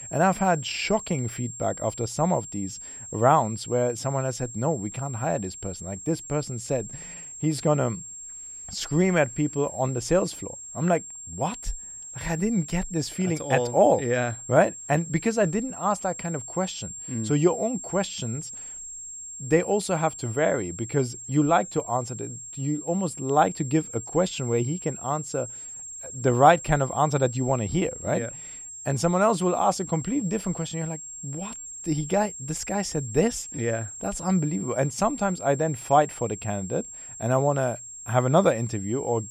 And I've had shocking feedback after some of these rounds where someone has said, No, we can't hire this person. Like this person said, he's going to scream at people on the sales floor. I'm like, what? Like, I didn't get this feeling at all. at all. Yeah. Right? And because I didn't ask that kind of question. Mm. So your own questions, they also have to vary because you like to answer that you almost like to give a question where he can answer the right kind of answer that you want to hear. Right. Yeah. And someone else will ask a completely different question. You're like, what? Did he guy this guy said this? Yeah. That's unbelievable. And sometimes I then fight for the candidate and I want to have another interview or